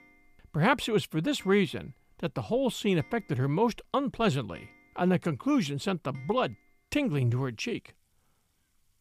Perhaps it was for this reason that the whole scene affected her most unpleasantly. And the conclusion sent the blood tingling to her cheek.